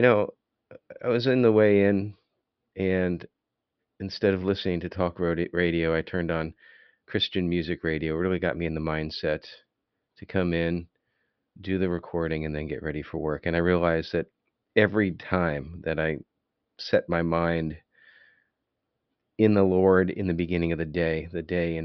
know, I was in the way in and Instead of listening to talk radio, I turned on Christian music radio. It really got me in the mindset to come in, do the recording, and then get ready for work. And I realized that every time that I set my mind in the Lord in the beginning of the day, the day